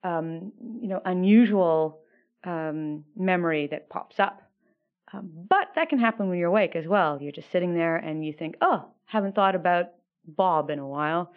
um, you know, unusual, um, memory that pops up. Um, but that can happen when you're awake as well. You're just sitting there and you think, Oh, haven't thought about Bob in a while.